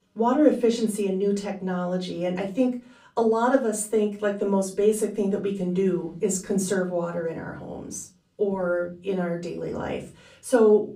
water efficiency and new technology? And I think a lot of us think like the most basic thing that we can do is conserve water in our homes or in our daily life. so